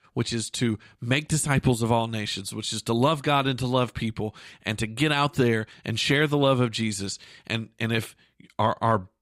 which is to make disciples of all nations which is to love God and to love people and to get out there and share the love of Jesus and and if our our